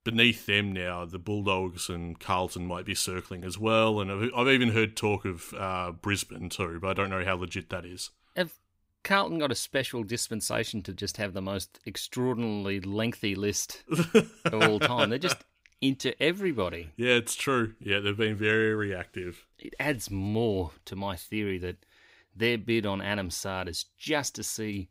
beneath them now the Bulldogs and Carlton might be circling as well, and I've, I've even heard talk of uh, Brisbane too, but I don't know how legit that is. Have Carlton got a special dispensation to just have the most extraordinarily lengthy list of all time? They're just into everybody. Yeah, it's true. Yeah, they've been very reactive. It adds more to my theory that. Their bid on Adam Saad is just to see